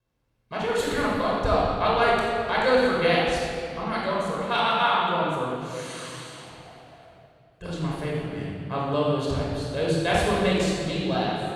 My jokes are kind of fucked up. I like I go for gasp. I'm not going for ha ha ha. I'm going for. Those are my favorite man. I love those types. Those that's what makes me laugh.